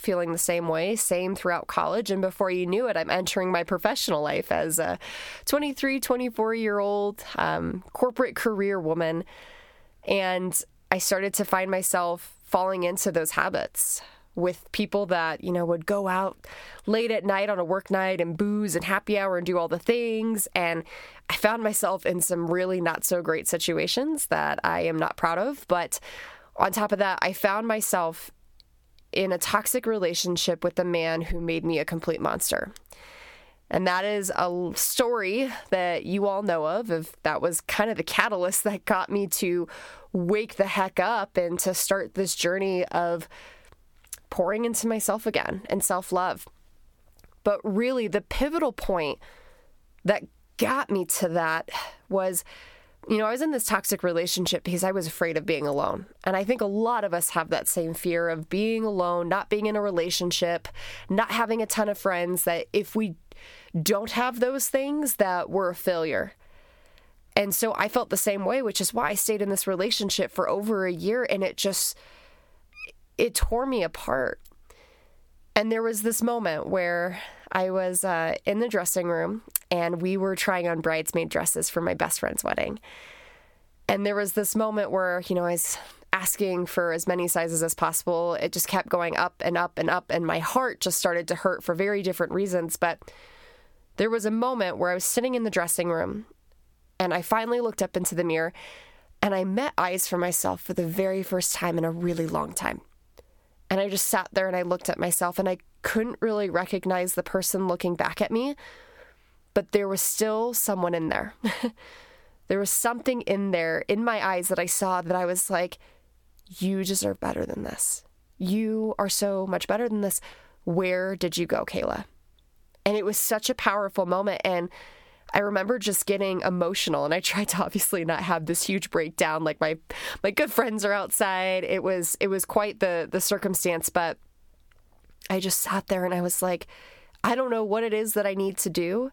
feeling the same way same throughout college and before you knew it i'm entering my professional life as a 23 24 year old um, corporate career woman and i started to find myself falling into those habits with people that you know would go out late at night on a work night and booze and happy hour and do all the things and i found myself in some really not so great situations that i am not proud of but on top of that, I found myself in a toxic relationship with a man who made me a complete monster. And that is a story that you all know of. If that was kind of the catalyst that got me to wake the heck up and to start this journey of pouring into myself again and self-love. But really the pivotal point that got me to that was you know i was in this toxic relationship because i was afraid of being alone and i think a lot of us have that same fear of being alone not being in a relationship not having a ton of friends that if we don't have those things that we're a failure and so i felt the same way which is why i stayed in this relationship for over a year and it just it tore me apart and there was this moment where i was uh, in the dressing room and we were trying on bridesmaid dresses for my best friend's wedding. And there was this moment where, you know, I was asking for as many sizes as possible. It just kept going up and up and up. And my heart just started to hurt for very different reasons. But there was a moment where I was sitting in the dressing room and I finally looked up into the mirror and I met eyes for myself for the very first time in a really long time. And I just sat there and I looked at myself and I couldn't really recognize the person looking back at me. But there was still someone in there. there was something in there in my eyes that I saw that I was like, You deserve better than this. You are so much better than this. Where did you go, Kayla? And it was such a powerful moment. And I remember just getting emotional. And I tried to obviously not have this huge breakdown. Like my, my good friends are outside. It was, it was quite the, the circumstance. But I just sat there and I was like, I don't know what it is that I need to do.